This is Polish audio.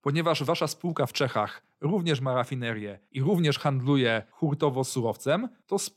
Ponieważ wasza spółka w Czechach również ma rafinerię i również handluje hurtowo surowcem, to